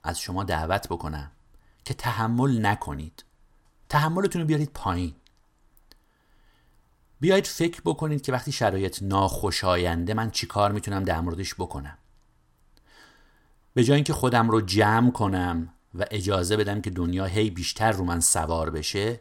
از شما دعوت بکنم که تحمل نکنید تحملتون رو بیارید پایین بیایید فکر بکنید که وقتی شرایط ناخوشاینده من چیکار کار میتونم در موردش بکنم به جای اینکه خودم رو جمع کنم و اجازه بدم که دنیا هی بیشتر رو من سوار بشه